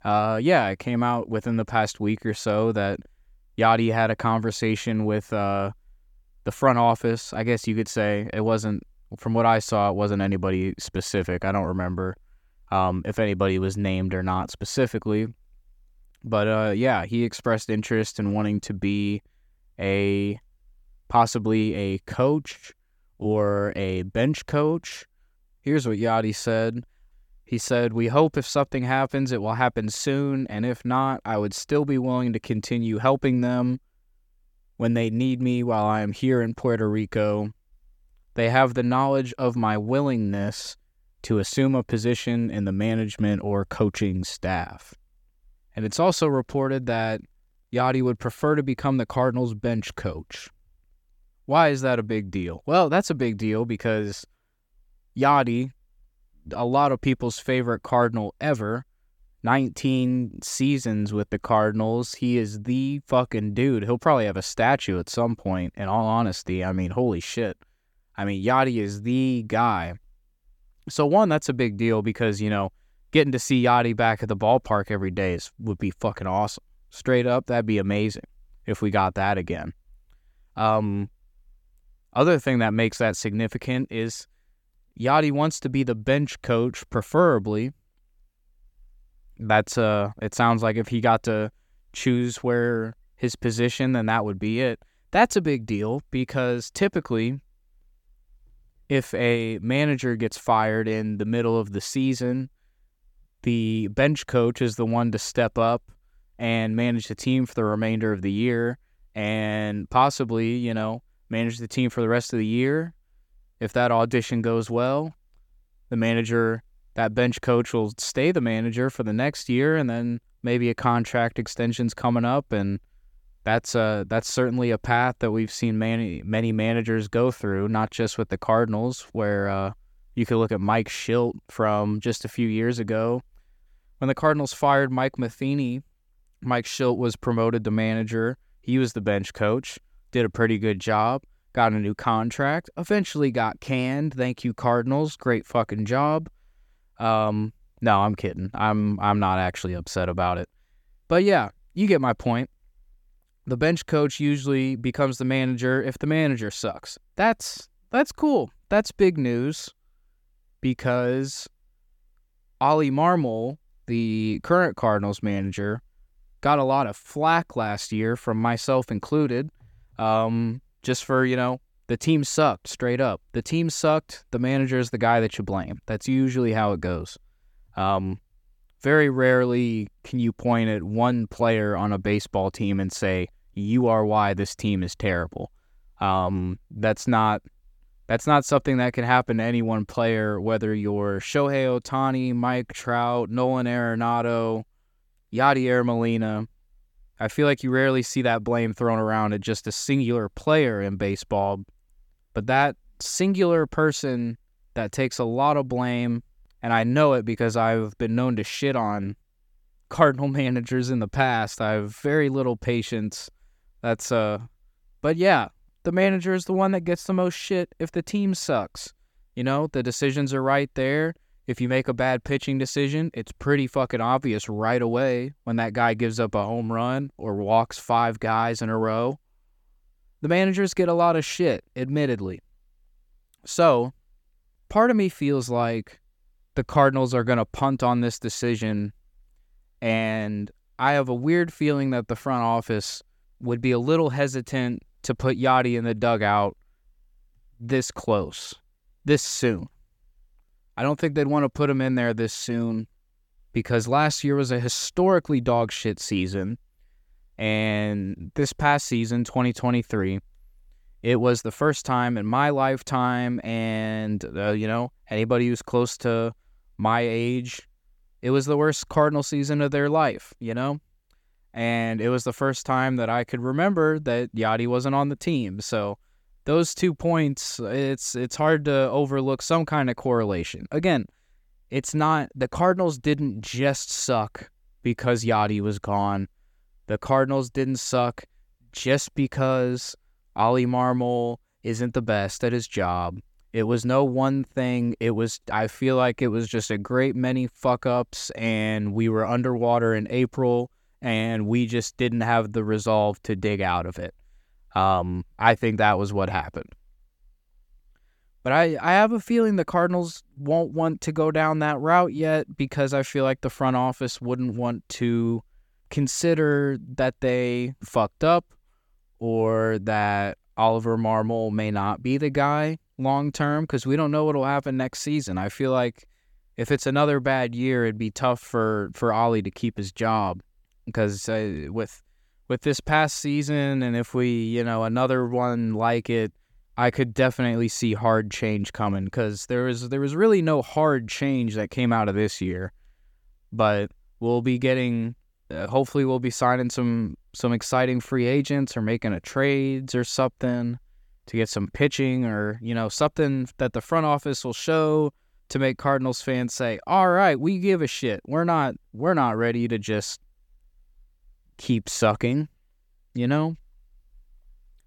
uh, yeah, it came out within the past week or so that Yadi had a conversation with uh, the front office. I guess you could say it wasn't. From what I saw, it wasn't anybody specific. I don't remember um, if anybody was named or not specifically. But uh, yeah, he expressed interest in wanting to be a, possibly a coach or a bench coach. Here's what Yadi said. He said, we hope if something happens, it will happen soon. and if not, I would still be willing to continue helping them when they need me while I am here in Puerto Rico. They have the knowledge of my willingness to assume a position in the management or coaching staff. And it's also reported that Yachty would prefer to become the Cardinals' bench coach. Why is that a big deal? Well, that's a big deal because Yachty, a lot of people's favorite Cardinal ever, 19 seasons with the Cardinals, he is the fucking dude. He'll probably have a statue at some point, in all honesty. I mean, holy shit i mean yadi is the guy so one that's a big deal because you know getting to see yadi back at the ballpark every day is, would be fucking awesome straight up that'd be amazing if we got that again um, other thing that makes that significant is yadi wants to be the bench coach preferably that's uh it sounds like if he got to choose where his position then that would be it that's a big deal because typically if a manager gets fired in the middle of the season the bench coach is the one to step up and manage the team for the remainder of the year and possibly, you know, manage the team for the rest of the year if that audition goes well the manager that bench coach will stay the manager for the next year and then maybe a contract extension's coming up and that's uh, that's certainly a path that we've seen many many managers go through. Not just with the Cardinals, where uh, you could look at Mike Schilt from just a few years ago, when the Cardinals fired Mike Matheny, Mike Schilt was promoted to manager. He was the bench coach, did a pretty good job, got a new contract. Eventually, got canned. Thank you, Cardinals. Great fucking job. Um, no, I'm kidding. I'm I'm not actually upset about it. But yeah, you get my point the bench coach usually becomes the manager if the manager sucks. that's that's cool. that's big news. because ollie marmol, the current cardinals manager, got a lot of flack last year from myself included um, just for, you know, the team sucked straight up. the team sucked. the manager is the guy that you blame. that's usually how it goes. Um, very rarely can you point at one player on a baseball team and say, you are why this team is terrible. Um, that's not that's not something that can happen to any one player. Whether you're Shohei Otani, Mike Trout, Nolan Arenado, Yadier Molina, I feel like you rarely see that blame thrown around at just a singular player in baseball. But that singular person that takes a lot of blame, and I know it because I've been known to shit on Cardinal managers in the past. I have very little patience. That's uh but yeah, the manager is the one that gets the most shit if the team sucks. You know, the decisions are right there. If you make a bad pitching decision, it's pretty fucking obvious right away when that guy gives up a home run or walks five guys in a row. The managers get a lot of shit, admittedly. So, part of me feels like the Cardinals are going to punt on this decision and I have a weird feeling that the front office would be a little hesitant to put Yachty in the dugout this close, this soon. I don't think they'd want to put him in there this soon because last year was a historically dog shit season. And this past season, 2023, it was the first time in my lifetime. And, uh, you know, anybody who's close to my age, it was the worst Cardinal season of their life, you know? and it was the first time that i could remember that yadi wasn't on the team so those two points it's it's hard to overlook some kind of correlation again it's not the cardinals didn't just suck because yadi was gone the cardinals didn't suck just because ali marmol isn't the best at his job it was no one thing it was i feel like it was just a great many fuck ups and we were underwater in april and we just didn't have the resolve to dig out of it. Um, I think that was what happened. But I, I have a feeling the Cardinals won't want to go down that route yet because I feel like the front office wouldn't want to consider that they fucked up or that Oliver Marmol may not be the guy long term because we don't know what'll happen next season. I feel like if it's another bad year, it'd be tough for, for Ollie to keep his job. Because uh, with with this past season, and if we you know another one like it, I could definitely see hard change coming. Because there was there was really no hard change that came out of this year, but we'll be getting. Uh, hopefully, we'll be signing some some exciting free agents or making a trades or something to get some pitching or you know something that the front office will show to make Cardinals fans say, "All right, we give a shit. We're not we're not ready to just." keep sucking, you know?